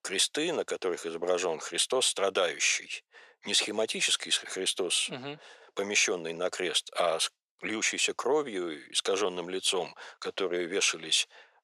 кресты, на которых изображен Христос, страдающий. Не схематический Христос, угу. помещенный на крест, а с кровью кровью, искаженным лицом, которые вешались